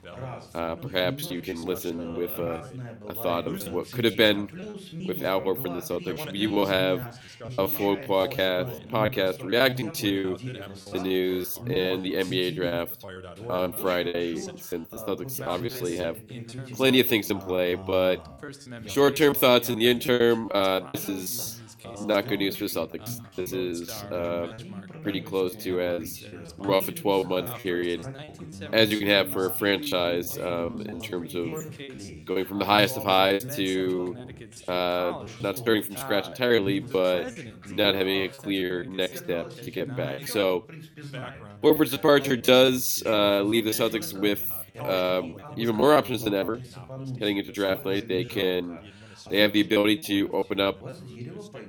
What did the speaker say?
Uh, perhaps you can listen with a, a thought of what could have been without Horford from the Celtics. We will have a full podcast, podcast reacting to the news and the NBA draft on Friday, since the Celtics obviously have. Plenty of things in play, but short term thoughts in the interim, uh, this is not good news for the Celtics. This is uh, pretty close to as rough a 12 month period as you can have for a franchise um, in terms of going from the highest of highs to uh, not starting from scratch entirely, but not having a clear next step to get back. So, Horford's departure does uh, leave the Celtics with. Um, even more options than ever, heading into draft night, they can they have the ability to open up